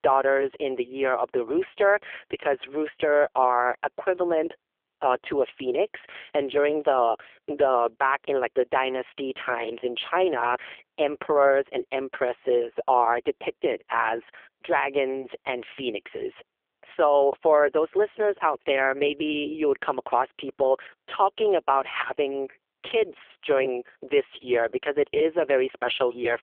daughters in the year of the rooster, because rooster are equivalent. Uh, to a phoenix. And during the, the back in like the dynasty times in China, emperors and empresses are depicted as dragons and phoenixes. So, for those listeners out there, maybe you would come across people talking about having kids during this year because it is a very special year